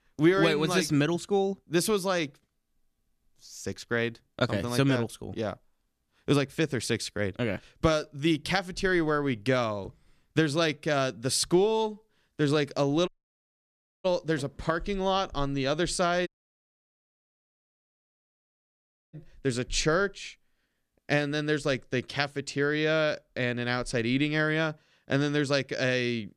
we were wait, in was like, this middle school? This was like sixth grade okay something like so middle that. school yeah it was like fifth or sixth grade okay but the cafeteria where we go there's like uh the school there's like a little there's a parking lot on the other side there's a church and then there's like the cafeteria and an outside eating area and then there's like a